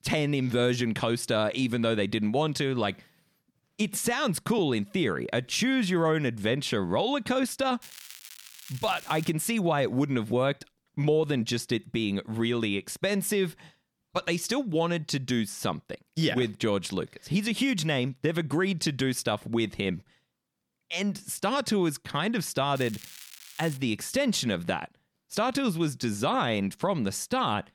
10 inversion coaster, even though they didn't want to, like, it sounds cool in theory. A choose your own adventure roller coaster but i can see why it wouldn't have worked more than just it being really expensive but they still wanted to do something yeah. with george lucas he's a huge name they've agreed to do stuff with him and star tours kind of started as the extension of that star tours was designed from the start